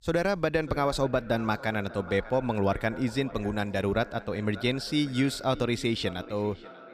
Saudara Badan Pengawas Obat dan Makanan atau BEPO mengeluarkan izin penggunaan darurat atau Emergency Use Authorization atau